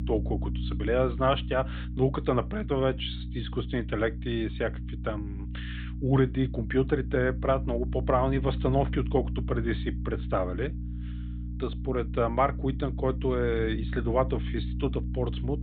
толкова, колкото са били. А, знаеш, тя науката напредва вече с изкуствени интелекти и всякакви там уреди, компютрите правят много по-правилни възстановки, отколкото преди си представили според Марк Уитън, който е изследовател в института в Портсмут,